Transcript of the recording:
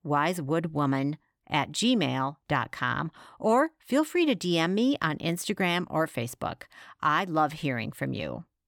wisewoodwoman at gmail.com. Or feel free to DM me on Instagram or Facebook. I love hearing from you.